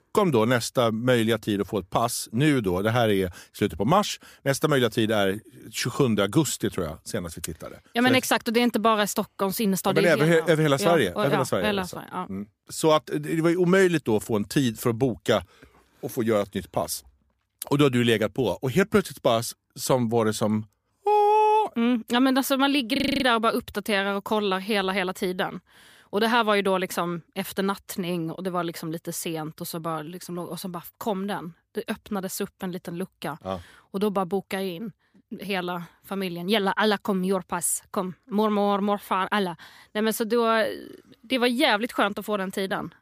då, nästa möjliga tid att få ett pass. nu då, Det här är slutet på mars. Nästa möjliga tid är 27 augusti tror jag senast vi tittade. Ja men så exakt och det är inte bara Stockholms innerstad. Ja, över hela Sverige. Så det var ju omöjligt att få en tid för att boka och få göra ett nytt pass. Och då har du legat på. Och helt plötsligt bara... Som var det som... Mm. Ja, men alltså, man ligger där och bara uppdaterar och kollar hela hela tiden. Och Det här var ju då liksom efter nattning och det var liksom lite sent och så, bara liksom, och så bara kom den. Det öppnades upp en liten lucka ja. och då bara bokade boka in hela familjen. Gälla Alla kom, your pass. Kom mormor, morfar, alla. Nej, men så då, det var jävligt skönt att få den tiden.